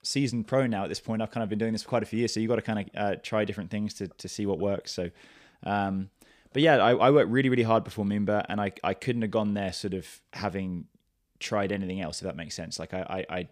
seasoned pro now at this point i've kind of been doing this for quite a few years so you've got to kind of uh, try different things to, to see what works so um, but yeah I, I worked really really hard before moomba and i i couldn't have gone there sort of having Tried anything else, if that makes sense. Like, I, I, I,